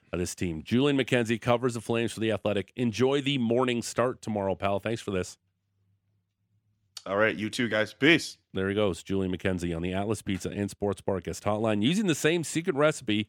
of this team. Julian McKenzie covers the flames for the athletic. Enjoy the morning start tomorrow, pal. Thanks for this. All right. You too, guys. Peace. There he goes. Julian McKenzie on the Atlas Pizza and Sports Bar Guest Hotline using the same secret recipe